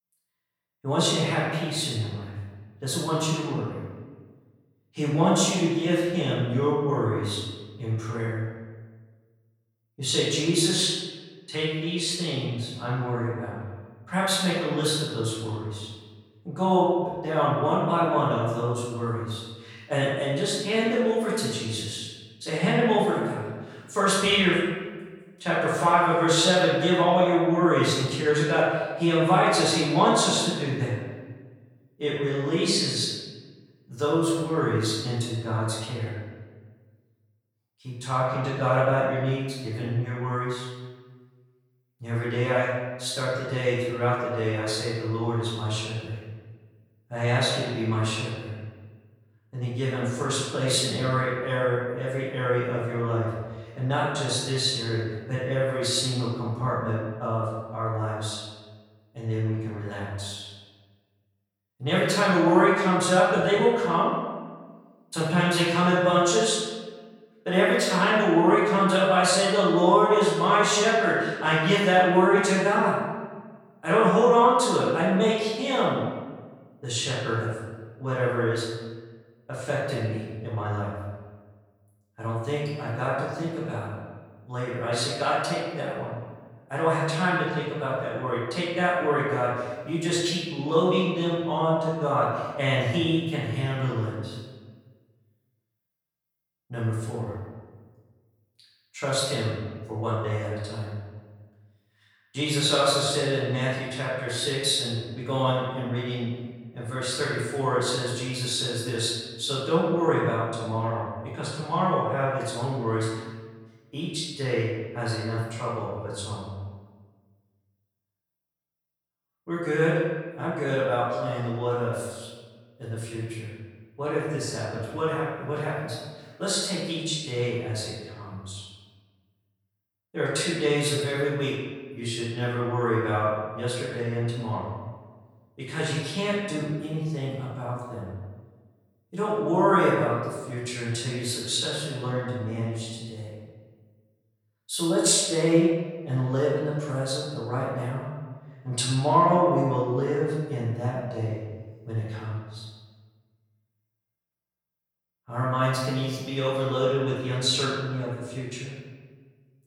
he wants you to have peace in your life doesn't want you to worry he wants you to give him your worries in prayer you say jesus take these things i'm worried about perhaps make a list of those worries and go down one by one of those worries and, and just hand them over to jesus say hand them over to god 1 peter chapter 5 and verse 7 give all your worries and cares to god he invites us he wants us to do that it releases those worries into God's care. Keep talking to God about your needs, giving him your worries. And every day I start the day, throughout the day, I say, The Lord is my shepherd. I ask you to be my shepherd. And then give him first place in every, every area of your life, and not just this area, but every single compartment of our lives. And then we can relax. And every time a worry comes up, and they will come, sometimes they come in bunches, but every time a worry comes up, I say, The Lord is my shepherd. I give that worry to God. I don't hold on to it, I make Him the shepherd of whatever is affecting me in my life. I don't think I've got to think about it later. I say, God, take that one. I don't have time to think about that worry. Take that worry, God. You just keep loading them onto God, and He can handle it. Number four. Trust Him for one day at a time. Jesus also said in Matthew chapter six, and we go on in reading in verse thirty-four. It says, Jesus says this. So don't worry about tomorrow, because tomorrow will have its own worries. Each day has enough trouble of its own. We're good. I'm good about playing the what ifs in the future. What if this happens? What, happen- what happens? Let's take each day as it comes. There are two days of every week you should never worry about yesterday and tomorrow because you can't do anything about them. You don't worry about the future until you successfully learn to manage today. So let's stay and live in the present, the right now. And tomorrow we will live in that day when it comes. Our minds can easily be overloaded with the uncertainty of the future.